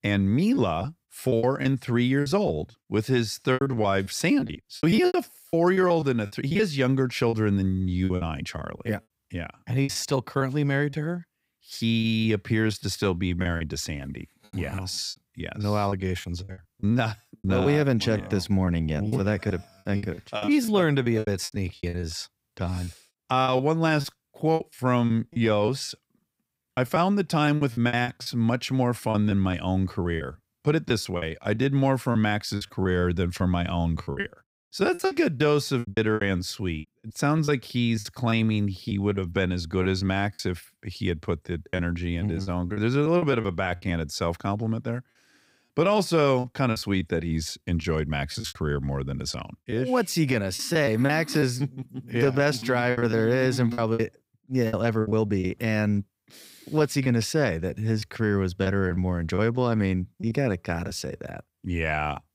and Mila, four and three years old, with his third wife, Sandy. So he has a four-year-old and a three. He has younger children than you and I, Charlie. Yeah. Yeah. And he's still currently married to her? He appears to still be married to Sandy. Wow. Yes. Yes. No allegations there. No. Nah, no. Nah, well, we haven't checked no. this morning yet, so that could have... That could have uh, He's learned to be a bit sneaky in his time. Uh, one last quote from Yost i found the time with max much more fun than my own career put it this way i did more for max's career than for my own career so that's like a dose of bitter and sweet it sounds like he's claiming he would have been as good as max if he had put the energy in mm-hmm. his own career there's a little bit of a backhanded self-compliment there but also kind of sweet that he's enjoyed max's career more than his own what's he gonna say max is yeah. the best driver there is and probably yeah, ever will be and What's he gonna say? That his career was better and more enjoyable? I mean, you gotta gotta say that. Yeah,